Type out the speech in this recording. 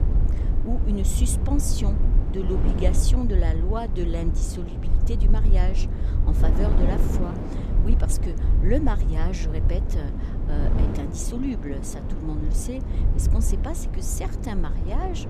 ou une suspension de l'obligation de la loi de l'indissolubilité du mariage en faveur de la foi. Oui parce que le mariage, je répète, euh, est indissoluble, ça tout le monde le sait mais ce qu'on ne sait pas c'est que certains mariages